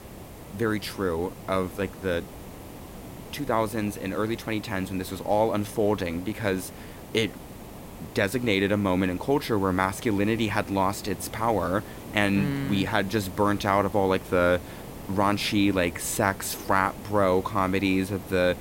very true of like the 2000s and early 2010s when this was all unfolding because it Designated a moment in culture where masculinity had lost its power, and mm. we had just burnt out of all like the raunchy, like sex frat bro comedies of the